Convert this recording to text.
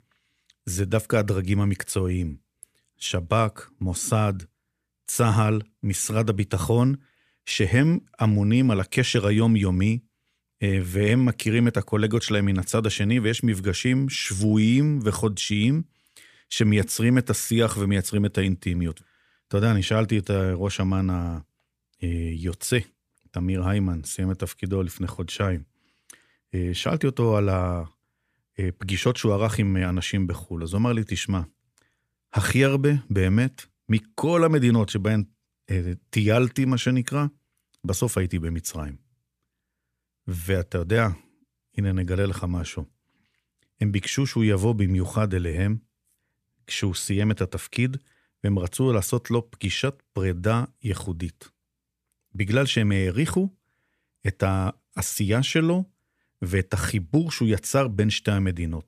זה דווקא הדרגים המקצועיים. שבק, מוסד, צה"ל, משרד הביטחון, שהם אמונים על הקשר היום-יומי, והם מכירים את הקולגות שלהם מן הצד השני, ויש מפגשים שבויים וחודשיים שמייצרים את השיח ומייצרים את האינטימיות. אתה יודע, אני שאלתי את ראש אמ"ן היוצא, תמיר היימן, סיים את תפקידו לפני חודשיים. שאלתי אותו על הפגישות שהוא ערך עם אנשים בחו"ל, אז הוא אמר לי, תשמע, הכי הרבה, באמת, מכל המדינות שבהן טיילתי, מה שנקרא, בסוף הייתי במצרים. ואתה יודע, הנה, נגלה לך משהו. הם ביקשו שהוא יבוא במיוחד אליהם, כשהוא סיים את התפקיד, והם רצו לעשות לו פגישת פרידה ייחודית. בגלל שהם העריכו את העשייה שלו, ואת החיבור שהוא יצר בין שתי